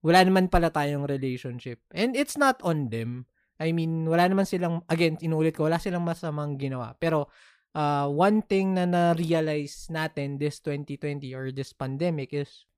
wala naman pala tayong relationship. And it's not on them. I mean, wala naman silang, again, inulit ko, wala silang masamang ginawa. Pero, uh, one thing na na-realize natin this 2020 or this pandemic is,